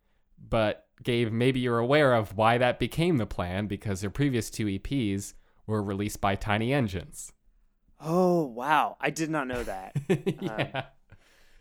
but Gabe, maybe you're aware of why that became the plan because her previous two EPs. Were released by Tiny Engines. Oh wow, I did not know that. yeah. Uh-huh.